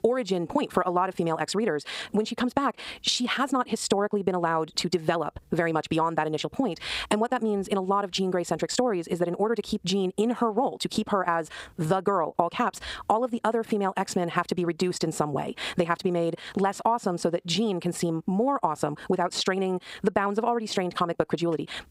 origin point for a lot of female ex readers. When she comes back, she has not historically been allowed to develop very much beyond that initial point. And what that means in a lot of Jean Gray centric stories is that in order to keep Jean in her role, to keep her as The girl, all caps, all of the other female X Men have to be reduced in some way. They have to be made less awesome so that Jean can seem more awesome without straining the bounds of already strained comic book credulity.